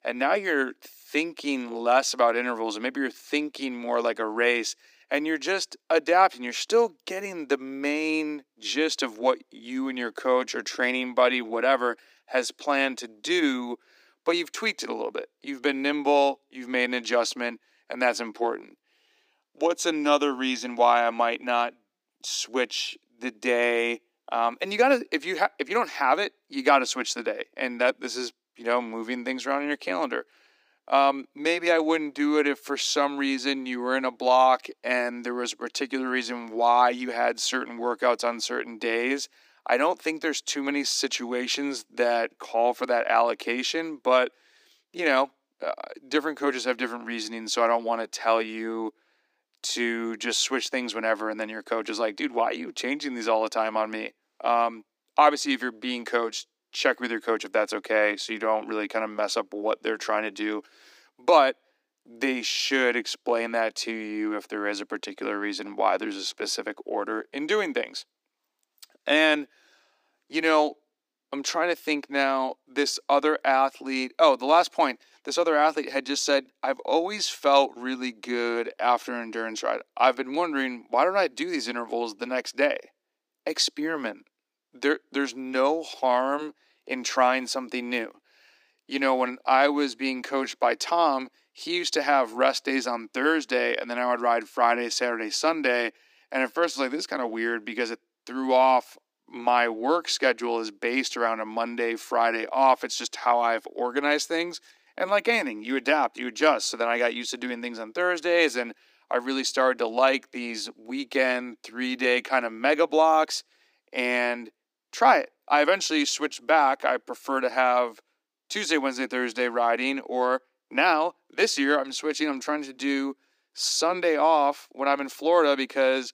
And now you're thinking less about intervals. And maybe you're thinking more like a race and you're just adapting. You're still getting the main gist of what you and your coach or training buddy, whatever, has planned to do, but you've tweaked it a little bit. You've been nimble, you've made an adjustment, and that's important. What's another reason why I might not switch the day? Um, and you got to if you have if you don't have it you got to switch the day and that this is you know moving things around in your calendar. Um maybe I wouldn't do it if for some reason you were in a block and there was a particular reason why you had certain workouts on certain days. I don't think there's too many situations that call for that allocation but you know uh, different coaches have different reasoning so I don't want to tell you to just switch things whenever and then your coach is like dude why are you changing these all the time on me? Um, obviously, if you're being coached, check with your coach if that's okay so you don't really kind of mess up what they're trying to do. but they should explain that to you if there is a particular reason why there's a specific order in doing things. And you know, I'm trying to think now this other athlete, oh, the last point, this other athlete had just said, I've always felt really good after endurance ride. I've been wondering, why don't I do these intervals the next day? Experiment. There, there's no harm in trying something new. You know, when I was being coached by Tom, he used to have rest days on Thursday, and then I would ride Friday, Saturday, Sunday. And at first I was like this is kind of weird because it threw off my work schedule is based around a Monday, Friday off. It's just how I've organized things. And like anything, you adapt, you adjust. So then I got used to doing things on Thursdays and I really started to like these weekend, three-day kind of mega blocks. And Try it. I eventually switched back. I prefer to have Tuesday, Wednesday, Thursday riding. Or now, this year, I'm switching. I'm trying to do Sunday off when I'm in Florida because